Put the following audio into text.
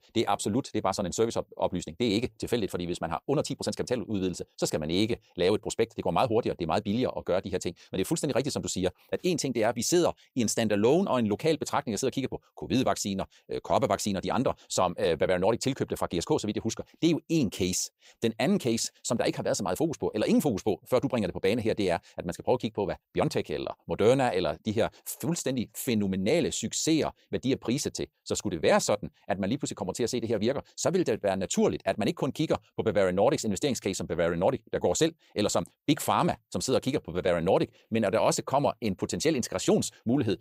Det er absolut, det er bare sådan en serviceoplysning. Det er ikke tilfældigt, fordi hvis man har under 10% kapitaludvidelse, så skal man ikke lave et prospekt. Det går meget hurtigere, det er meget billigere at gøre de her ting. Men det er fuldstændig rigtigt, som du siger, at en ting det er, at vi sidder i en standalone og en lokal betragtning, jeg sidder og kigger på covid-vacciner, koppevacciner og de andre, som være Nordic tilkøbte fra GSK, så vidt jeg husker. Det er jo én case. Den anden case, som der ikke har været så meget fokus på, eller ingen fokus på, før du bringer det på bane her, det er, at man skal prøve at kigge på, hvad BioNTech eller Moderna eller de her fuldstændig fenomenale succeser, hvad de er priset til så skulle det være sådan, at man lige pludselig kommer til at se, at det her virker, så ville det være naturligt, at man ikke kun kigger på Bavarian Nordics investeringscase, som Bavarian Nordic, der går selv, eller som Big Pharma, som sidder og kigger på Bavarian Nordic, men at der også kommer en potentiel integrationsmulighed,